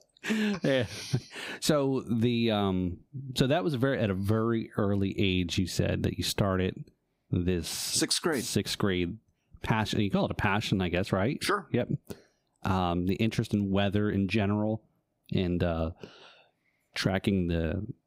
So the um so that was a very at a very early age you said that you started this 6th grade. 6th grade passion you call it a passion I guess, right? Sure. Yep. Um the interest in weather in general and uh tracking the